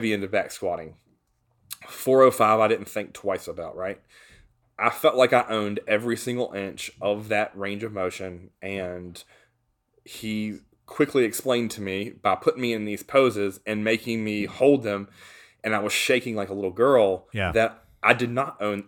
into back squatting Four oh five. I didn't think twice about. Right, I felt like I owned every single inch of that range of motion, and he quickly explained to me by putting me in these poses and making me hold them, and I was shaking like a little girl. Yeah, that I did not own